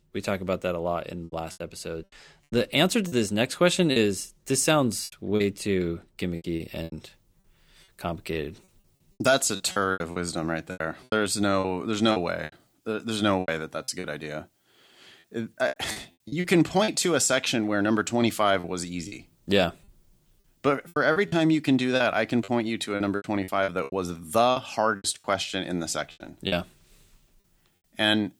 We talk about that a lot in the last episode. The answer to this next question is this sounds way too gimmicky and complicated. That's a turd of wisdom right there. There's no, there's no way. There's no way that that's a good idea. You can point to a section where number 25 was easy. Yeah. But for every time you can do that, I can point you to a number 25 that was the hardest question in the section. Yeah. And